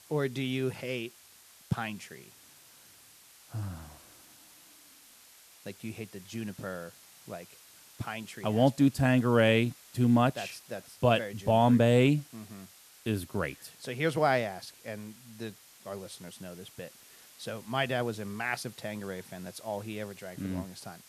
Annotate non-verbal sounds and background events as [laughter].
or do you hate pine tree? [sighs] like, do you hate the juniper? Like pine tree? I aspect? won't do Tangre too much. that's. that's but Bombay mm-hmm. is great. So here's why I ask, and the. Our listeners know this bit. So my dad was a massive Tanqueray fan. That's all he ever drank for mm. the longest time.